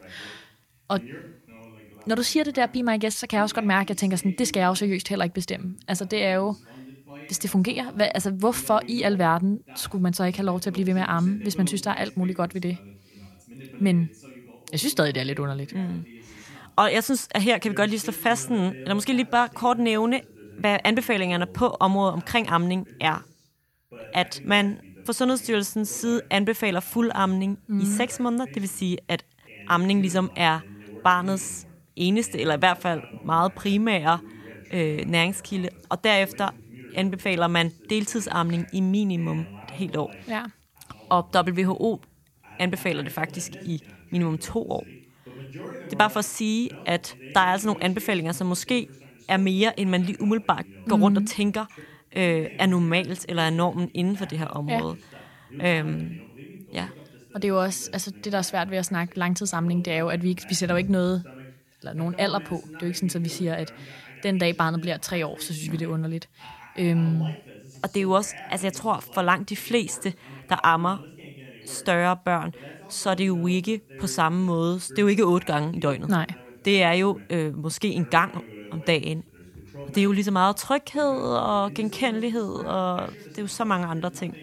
Og når du siger det der, be my guest, så kan jeg også godt mærke, at jeg tænker sådan, det skal jeg jo seriøst heller ikke bestemme. Altså det er jo, hvis det fungerer, hvad, altså hvorfor i al verden skulle man så ikke have lov til at blive ved med at amme, hvis man synes, der er alt muligt godt ved det? Men jeg synes stadig, det er lidt underligt. Mm. Og jeg synes, at her kan vi godt lige slå fast den, eller måske lige bare kort nævne, hvad anbefalingerne på området omkring amning er. At man for Sundhedsstyrelsens side anbefaler fuld amning mm. i 6 måneder, det vil sige, at amning ligesom er barnets eneste, eller i hvert fald meget primære øh, næringskilde, og derefter anbefaler man deltidsamning i minimum et helt år. Ja. Og WHO anbefaler det faktisk i minimum to år. Det er bare for at sige, at der er altså nogle anbefalinger, som måske er mere, end man lige umiddelbart går mm-hmm. rundt og tænker, øh, er normalt eller er normen inden for det her område. Ja. Øhm, ja. Og det er jo også, altså det der er svært ved at snakke langtidssamling, det er jo, at vi, vi sætter jo ikke noget eller nogen alder på. Det er jo ikke sådan, at så vi siger, at den dag barnet bliver tre år, så synes Nej. vi, det er underligt. Øhm. Og det er jo også, altså jeg tror for langt de fleste, der ammer større børn, så er det jo ikke på samme måde. Det er jo ikke otte gange i døgnet. Nej. Det er jo øh, måske en gang om dagen. Og det er jo lige så meget tryghed og genkendelighed, og det er jo så mange andre ting.